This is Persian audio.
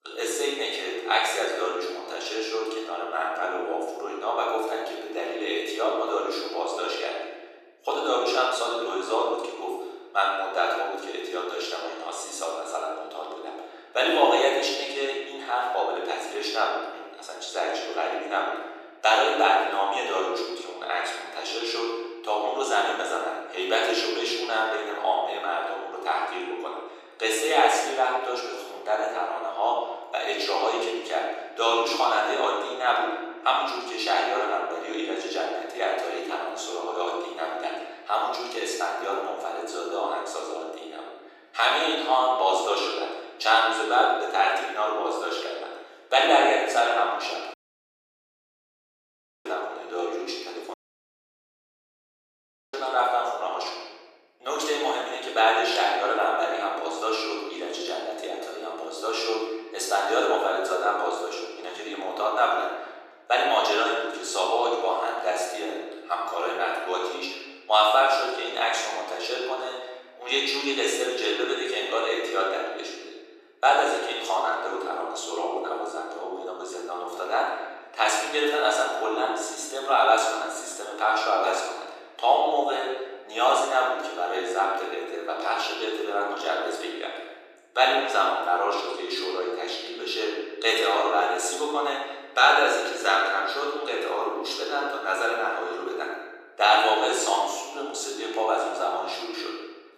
قصه اینه که عکسی از داریوش منتشر شد کنار منقل و وافور و اینا و گفتن که به دلیل اعتیاد ما داریوش رو بازداشت خود داروش هم سال 2000 بود که گفت من مدتها بود که اعتیاد داشتم و اینها سی سال مثلا معتاد بودم ولی واقعیتش اینه که این حرف قابل پذیرش نبود این اصلا چیز عجیب و غریبی نبود برای بدنامی داریوش بود که اون عکس منتشر شد تا اون رو زمین بزنن حیبتش رو بشکنن بین عامه مردم اون رو تحقیر بکنن قصه اصلی ربط داشت به خوندن ترانه ها و اجراهایی که میکرد داریوش خواننده عادی نبود همون جور که شهیار قنبری و ایرج جنتی عطایی تران سراهای عادی نبودن همون جور که اسفندیار منفردزاده آهنگساز عادی نبود همه اینها هم بازداشت شدن چند روز بعد به ترتیب اینا رو بازداشت کردند. ولی برگردیم سر همون شب میگرفتن خونه داریوش تلفن شدن رفتن خونه هاشون نکته مهم اینه که بعد شهیار قمبری هم بازداشت شد، ایرج جنتی هم بازداشت شد، اسفندیار منفردزاده هم بازداشت شد. اینا که دیگه معتاد نبودن. ولی ماجرا این بود که ساواک با همدستی همکارای مطبوعاتیش موفق شد که این عکس رو منتشر کنه اون یه جوری قصه رو جلبه بده که انگار اعتیاد دلیلش بوده بعد از اینکه این, این خواننده و ترانه و نوازنده و اینا به زندان افتادن تصمیم گرفتن اصلا کلا سیستم رو عوض کنن سیستم پخش رو عوض کنن تا اون موقع نیازی نبود که برای ضبط قطه و پخش قطه برن مجوز بگیرن ولی اون زمان قرار شد که یه شورای تشکیل بشه قطعه ها رو بررسی بکنه بعد از اینکه ضبط هم شد اون قطعه ها رو گوش بدن تا نظر نهایی رو بدن در واقع سانسور موسیقی پاپ از اون زمان شروع شد